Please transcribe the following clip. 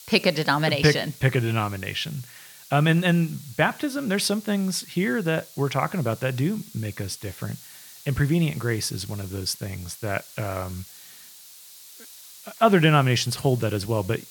pick a denomination? Uh, pick, pick a denomination, um, and and baptism. There's some things here that we're talking about that do make us different." And prevenient grace is one of those things that um, other denominations hold that as well, but